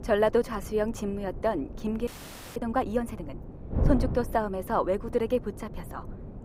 전라도 좌수영 진무였던 김계동과 이연세 등은 손죽도 싸움에서 왜구들에게 붙잡혀서